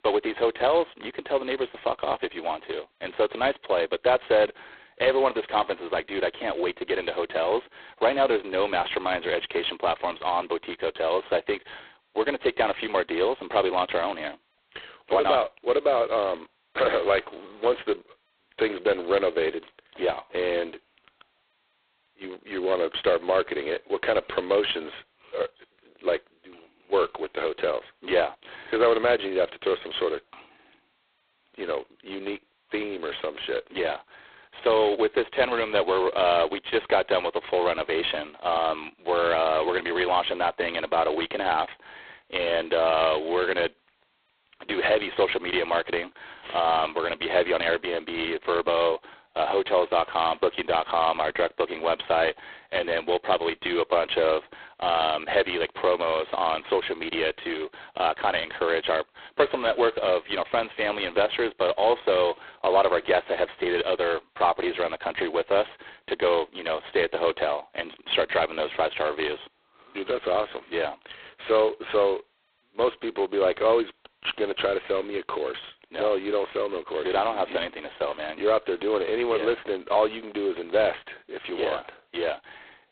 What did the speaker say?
But with these hotels, you can tell the neighbors to fuck off if you want to. And so it's a nice play. But that said, everyone at this conference is like, dude, I can't wait to get into hotels. Right now there's no masterminds or education platforms on boutique hotels. So I think we're gonna take down a few more deals and probably launch our own here. Why what about not? what about um like once the thing's been renovated? Yeah. And you you wanna start marketing it, what kind of promotions or like do work with the hotels, yeah. Because I would imagine you'd have to throw some sort of, you know, unique theme or some shit. Yeah. So with this ten room that we're uh, we just got done with a full renovation, Um, we're uh, we're gonna be relaunching that thing in about a week and a half, and uh, we're gonna do heavy social media marketing. Um, We're gonna be heavy on Airbnb, Verbo. Uh, hotels.com, booking.com, our direct booking website and then we'll probably do a bunch of um, heavy like promos on social media to uh, kind of encourage our personal network of you know friends, family, investors but also a lot of our guests that have stayed at other properties around the country with us to go, you know, stay at the hotel and start driving those five-star reviews. Dude, that's awesome. Yeah. So so most people will be like, "Oh, he's- gonna to try to sell me a course no, no you don't sell no course i don't have to anything to sell man you're out there doing it anyone yeah. listening all you can do is invest if you yeah. want yeah